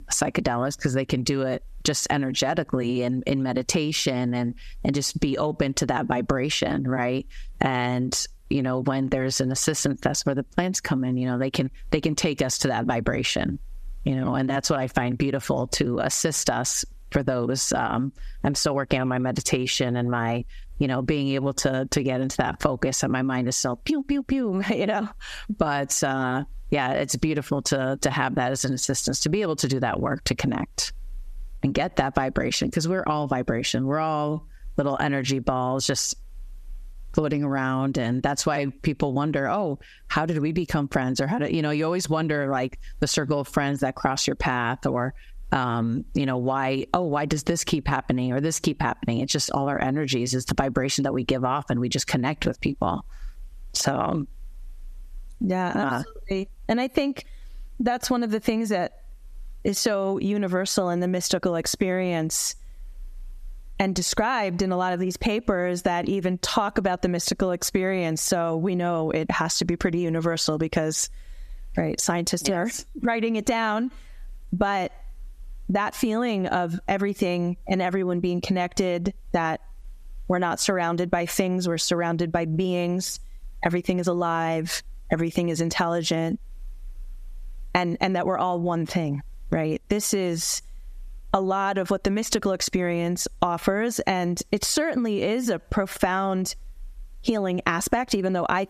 a psychedelics because they can do it just energetically in in meditation and and just be open to that vibration right and you know, when there's an assistance that's where the plants come in, you know, they can they can take us to that vibration, you know, and that's what I find beautiful to assist us for those. Um, I'm still working on my meditation and my, you know, being able to to get into that focus and my mind is still pew, pew, pew, you know. But uh yeah, it's beautiful to to have that as an assistance, to be able to do that work to connect and get that vibration because we're all vibration. We're all little energy balls, just Floating around, and that's why people wonder, oh, how did we become friends, or how do you know? You always wonder, like the circle of friends that cross your path, or um, you know, why oh, why does this keep happening or this keep happening? It's just all our energies, is the vibration that we give off, and we just connect with people. So, yeah, absolutely. Uh, And I think that's one of the things that is so universal in the mystical experience and described in a lot of these papers that even talk about the mystical experience so we know it has to be pretty universal because right scientists yes. are writing it down but that feeling of everything and everyone being connected that we're not surrounded by things we're surrounded by beings everything is alive everything is intelligent and and that we're all one thing right this is a lot of what the mystical experience offers and it certainly is a profound healing aspect even though i